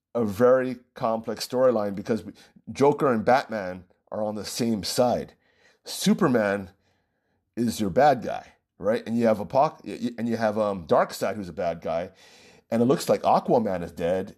a very complex storyline because we, Joker and Batman are on the same side. Superman is your bad guy, right? And you have a and you have um, dark side who's a bad guy and it looks like Aquaman is dead